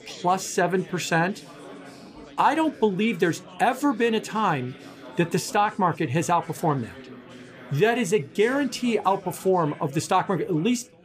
plus seven percent, I don't believe there's ever been a time that the stock market has outperformed that that is a guarantee outperform of the stock market at least